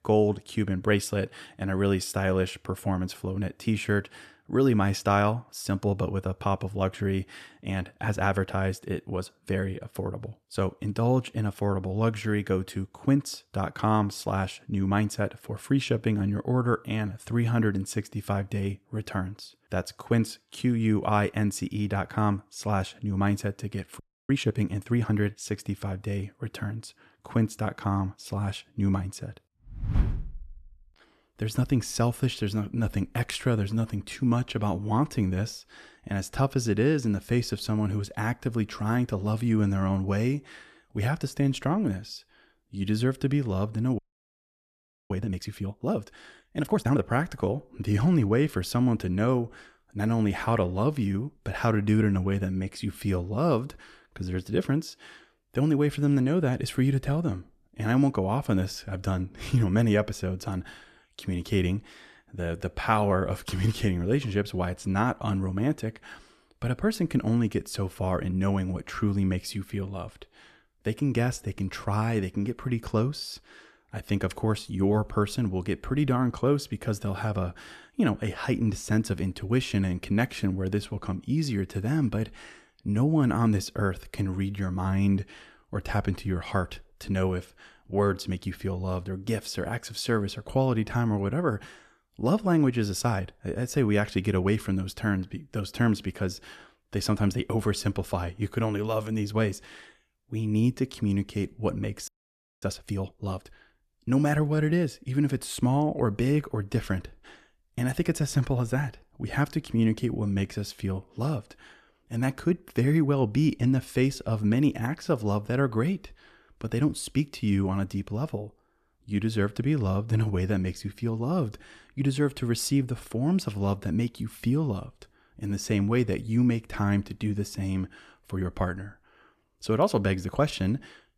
gold Cuban bracelet and a really stylish performance flow knit t shirt really my style simple but with a pop of luxury and as advertised it was very affordable so indulge in affordable luxury go to quince.com slash new mindset for free shipping on your order and 365 day returns that's quince q-u-i-n-c-e.com slash new mindset to get free shipping and 365 day returns quince.com slash new mindset there's nothing selfish. there's no, nothing extra. there's nothing too much about wanting this. and as tough as it is in the face of someone who is actively trying to love you in their own way, we have to stand strong in this. you deserve to be loved in a way that makes you feel loved. and of course, down to the practical, the only way for someone to know not only how to love you, but how to do it in a way that makes you feel loved, because there's a the difference, the only way for them to know that is for you to tell them. and i won't go off on this. i've done you know many episodes on communicating the the power of communicating relationships why it's not unromantic but a person can only get so far in knowing what truly makes you feel loved they can guess they can try they can get pretty close i think of course your person will get pretty darn close because they'll have a you know a heightened sense of intuition and connection where this will come easier to them but no one on this earth can read your mind or tap into your heart to know if words make you feel loved or gifts or acts of service or quality time or whatever love languages aside, I'd say we actually get away from those terms. Those terms, because they sometimes they oversimplify. You could only love in these ways. We need to communicate what makes us feel loved no matter what it is, even if it's small or big or different. And I think it's as simple as that. We have to communicate what makes us feel loved. And that could very well be in the face of many acts of love that are great. But they don't speak to you on a deep level. You deserve to be loved in a way that makes you feel loved. You deserve to receive the forms of love that make you feel loved in the same way that you make time to do the same for your partner. So it also begs the question